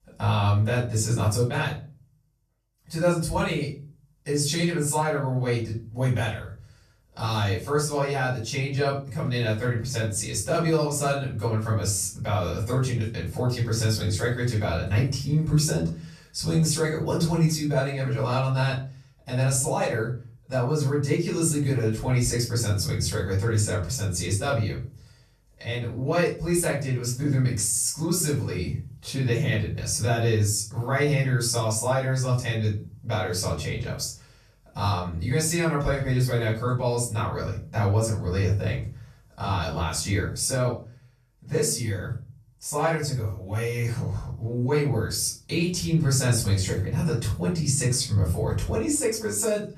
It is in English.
Um, that this is not so bad. 2020 is changeup and slider were way way better. Uh, first of all, you had the changeup coming in at 30% CSW all of a sudden, going from a, about a thirteen and fourteen percent swing striker to about a nineteen percent swing striker, one twenty-two batting average allowed on that, and then a slider. That was ridiculously good at a 26% swing strike or 37% CSW. And what Police Act did was threw them exclusively to the handedness. So that is, right handers saw sliders, left handed batters saw changeups. Um, you're going to see on our player pages right now curveballs. Not really. That wasn't really a thing uh, last year. So this year, Slider took off way, way worse. Eighteen percent swing strike rate, not the twenty six from before. Twenty six percent